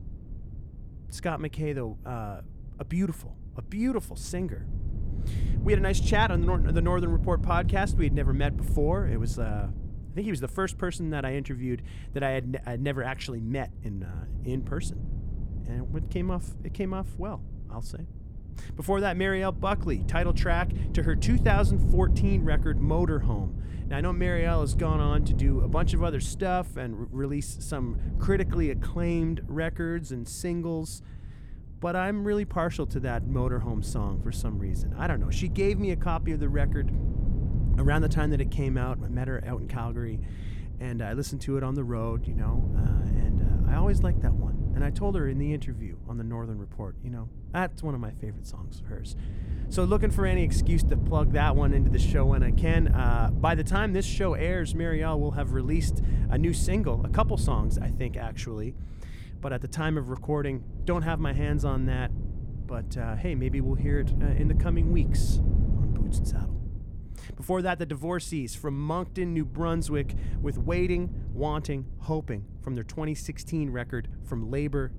Scott McKay though uh a beautiful a beautiful singer we had a nice chat on the, Nor- the Northern Report podcast we had never met before it was uh i think he was the first person that i interviewed that i had n- I'd never actually met in, uh, in person and it came, off, it came off well i'll say before that marielle buckley title track to her 2014 record motorhome now i know marielle has gone on to do a bunch of other stuff and re- release some critically acclaimed records and singles but i'm really partial to that motorhome song for some reason i don't know she gave me a copy of the record Around the time that it came out, I met her out in Calgary and I listened to it on the road, you know, uh, and uh, I always liked that one. And I told her in the interview on the Northern Report, you know, that's one of my favorite songs of hers. So, looking for any excuse to plug that one into the show when I can. Uh, by the time this show airs, Marielle will have released a new single, a couple songs, I think, actually. But at the time of recording, don't have my hands on that. But uh, hey, maybe we'll hear it uh, in the coming weeks on Boots and Saddle before that the divorcees from moncton new brunswick with waiting wanting hoping from their 2016 record from labor